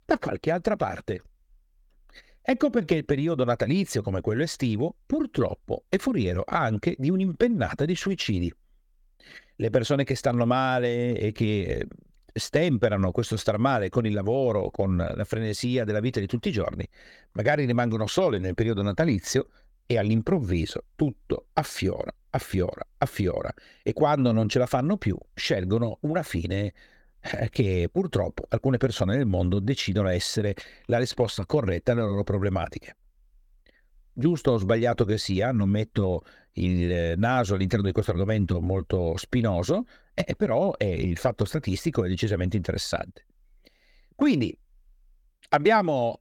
da qualche altra parte. Ecco perché il periodo natalizio come quello estivo purtroppo è furiero anche di un'impennata di suicidi. Le persone che stanno male e che... Stemperano questo star male con il lavoro, con la frenesia della vita di tutti i giorni, magari rimangono sole nel periodo natalizio e all'improvviso tutto affiora, affiora, affiora, e quando non ce la fanno più, scelgono una fine. Che purtroppo alcune persone nel mondo decidono essere la risposta corretta alle loro problematiche. Giusto o sbagliato che sia, non metto il naso all'interno di questo argomento molto spinoso, eh, però è il fatto statistico è decisamente interessante. Quindi abbiamo